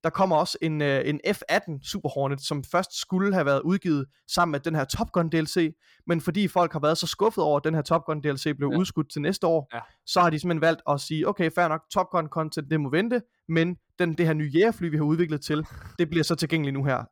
der kommer også en, øh, en F-18 Super Hornet, som først skulle have været udgivet sammen med den her Top Gun DLC, men fordi folk har været så skuffet over, at den her Top Gun DLC blev ja. udskudt til næste år, ja. så har de simpelthen valgt at sige, okay, fair nok, Top Gun content, det må vente, men den, det her nye Jægerfly, vi har udviklet til, det bliver så tilgængeligt nu her